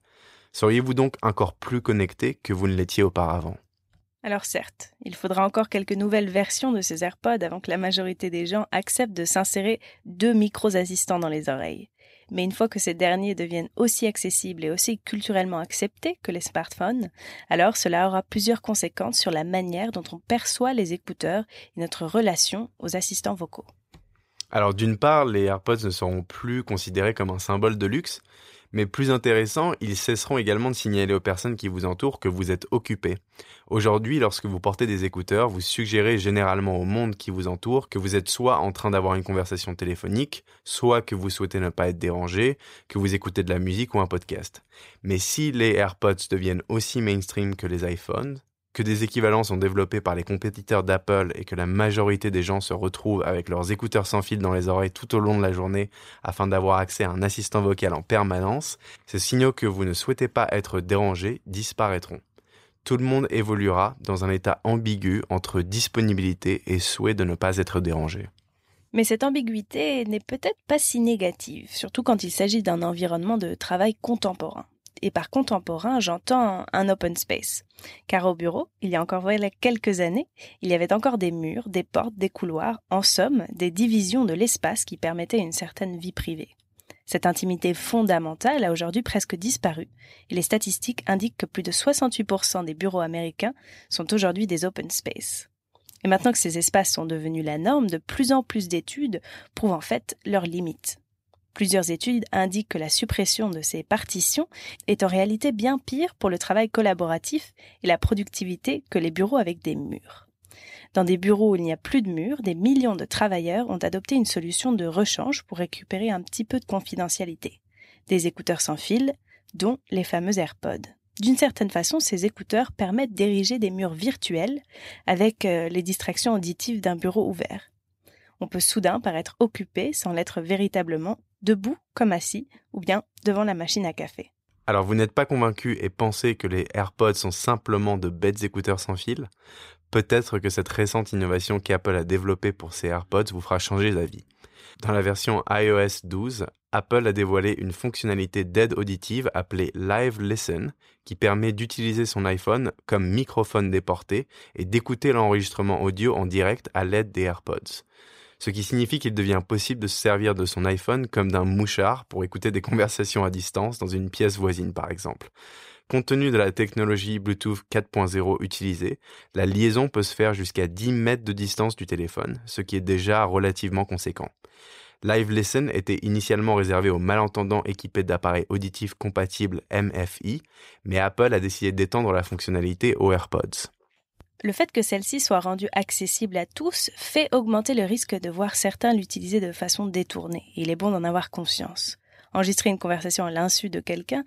Seriez-vous donc encore plus connecté que vous ne l'étiez auparavant Alors certes, il faudra encore quelques nouvelles versions de ces AirPods avant que la majorité des gens acceptent de s'insérer deux micros assistants dans les oreilles. Mais une fois que ces derniers deviennent aussi accessibles et aussi culturellement acceptés que les smartphones, alors cela aura plusieurs conséquences sur la manière dont on perçoit les écouteurs et notre relation aux assistants vocaux. Alors d'une part, les AirPods ne seront plus considérés comme un symbole de luxe, mais plus intéressant, ils cesseront également de signaler aux personnes qui vous entourent que vous êtes occupé. Aujourd'hui, lorsque vous portez des écouteurs, vous suggérez généralement au monde qui vous entoure que vous êtes soit en train d'avoir une conversation téléphonique, soit que vous souhaitez ne pas être dérangé, que vous écoutez de la musique ou un podcast. Mais si les AirPods deviennent aussi mainstream que les iPhones, que des équivalents sont développés par les compétiteurs d'apple et que la majorité des gens se retrouvent avec leurs écouteurs sans fil dans les oreilles tout au long de la journée afin d'avoir accès à un assistant vocal en permanence ces signaux que vous ne souhaitez pas être dérangé disparaîtront tout le monde évoluera dans un état ambigu entre disponibilité et souhait de ne pas être dérangé mais cette ambiguïté n'est peut-être pas si négative surtout quand il s'agit d'un environnement de travail contemporain et par contemporain, j'entends un open space. Car au bureau, il y a encore quelques années, il y avait encore des murs, des portes, des couloirs, en somme, des divisions de l'espace qui permettaient une certaine vie privée. Cette intimité fondamentale a aujourd'hui presque disparu. Et les statistiques indiquent que plus de 68% des bureaux américains sont aujourd'hui des open space. Et maintenant que ces espaces sont devenus la norme, de plus en plus d'études prouvent en fait leurs limites plusieurs études indiquent que la suppression de ces partitions est en réalité bien pire pour le travail collaboratif et la productivité que les bureaux avec des murs. Dans des bureaux où il n'y a plus de murs, des millions de travailleurs ont adopté une solution de rechange pour récupérer un petit peu de confidentialité. Des écouteurs sans fil, dont les fameux AirPods. D'une certaine façon, ces écouteurs permettent d'ériger des murs virtuels avec les distractions auditives d'un bureau ouvert. On peut soudain paraître occupé sans l'être véritablement Debout comme assis ou bien devant la machine à café. Alors, vous n'êtes pas convaincu et pensez que les AirPods sont simplement de bêtes écouteurs sans fil Peut-être que cette récente innovation qu'Apple a développée pour ces AirPods vous fera changer d'avis. Dans la version iOS 12, Apple a dévoilé une fonctionnalité d'aide auditive appelée Live Listen qui permet d'utiliser son iPhone comme microphone déporté et d'écouter l'enregistrement audio en direct à l'aide des AirPods. Ce qui signifie qu'il devient possible de se servir de son iPhone comme d'un mouchard pour écouter des conversations à distance dans une pièce voisine par exemple. Compte tenu de la technologie Bluetooth 4.0 utilisée, la liaison peut se faire jusqu'à 10 mètres de distance du téléphone, ce qui est déjà relativement conséquent. Live Lesson était initialement réservé aux malentendants équipés d'appareils auditifs compatibles MFI, mais Apple a décidé d'étendre la fonctionnalité aux AirPods. Le fait que celle-ci soit rendue accessible à tous fait augmenter le risque de voir certains l'utiliser de façon détournée. Il est bon d'en avoir conscience. Enregistrer une conversation à l'insu de quelqu'un